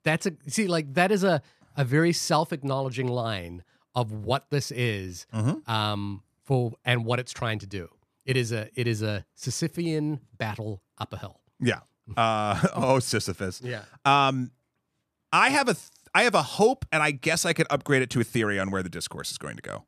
that's a see like that is a a very self-acknowledging line of what this is mm-hmm. um, for and what it's trying to do it is a it is a sisyphian battle up a hill yeah uh, oh sisyphus yeah um I have a, th- I have a hope, and I guess I could upgrade it to a theory on where the discourse is going to go.